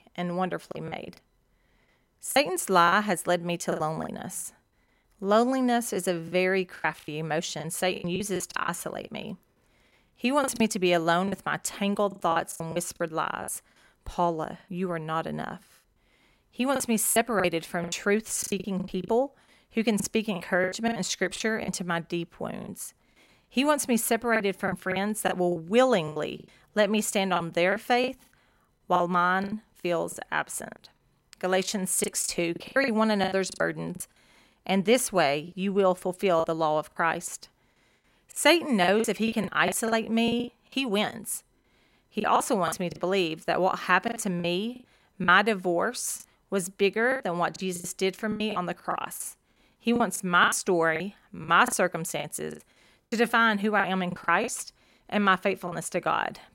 and wonderfully made. Satan's lie has led me to loneliness. Loneliness is a very crafty emotion. Satan uses to isolate me. He wants me to be alone with my tangled thoughts and whispered lies. Paula, you are not enough. He wants me separated from truth-speaking people who can speak encouragement and Scripture into my deep wounds. He wants me separated from friends that will willingly let me stand on their faith, while mine feels absent. Galatians 6 2, carry one another's burdens, and this way you will fulfill the law of Christ. Satan knows if he can isolate me, he wins. He also wants me to believe that what happened to me, my divorce, was bigger than what Jesus did for me on the cross. He wants my story, my circumstances, to define who I am in Christ and my faithfulness to God.